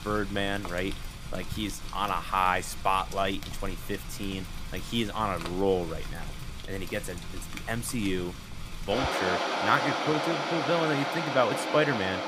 birdman right like he's on a high spotlight in 2015 like he's on a roll right now and then he gets into the mcu vulture not your prototypical villain that you think about with spider-man